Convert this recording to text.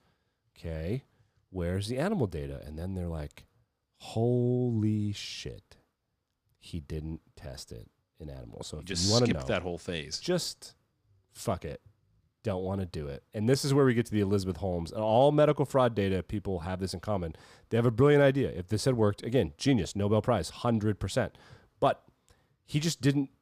Okay, where's the animal data? And then they're like, "Holy shit." He didn't test it in animals so if you just you want that whole phase Just fuck it don't want to do it And this is where we get to the Elizabeth Holmes and all medical fraud data people have this in common they have a brilliant idea if this had worked again genius Nobel Prize hundred percent but he just didn't